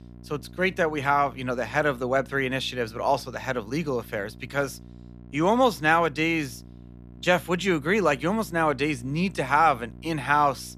so it's great that we have you know the head of the web3 initiatives but also the head of legal affairs because you almost nowadays Jeff would you agree like you almost nowadays need to have an in-house